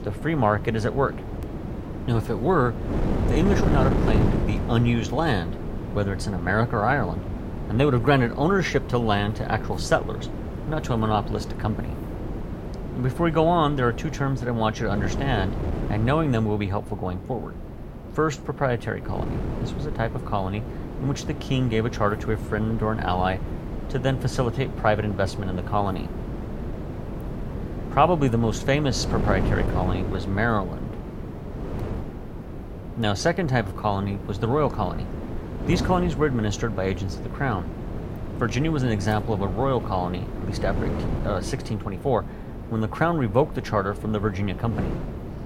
the free market is at work. Now, if it were, the English would not have claimed the unused land, whether it's in America or Ireland, and they would have granted ownership to land to actual settlers, not to a monopolistic company. And before we go on, there are two terms that I want you to understand, and knowing them will be helpful going forward. First, proprietary colony. This was a type of colony in which the king gave a charter to a friend or an ally. To then facilitate private investment in the colony. Probably the most famous proprietary colony was Maryland. Now, a second type of colony was the royal colony. These colonies were administered by agents of the crown. Virginia was an example of a royal colony, at least after 18, uh, 1624, when the crown revoked the charter from the Virginia Company.